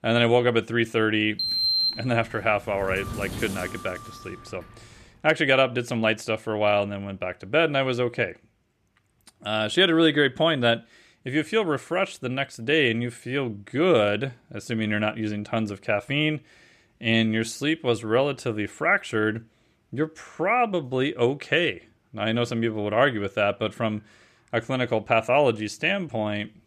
and then i woke up at 3.30 and then after a half hour i like could not get back to sleep so i actually got up did some light stuff for a while and then went back to bed and i was okay uh, she had a really great point that if you feel refreshed the next day and you feel good assuming you're not using tons of caffeine and your sleep was relatively fractured you're probably okay now i know some people would argue with that but from a clinical pathology standpoint,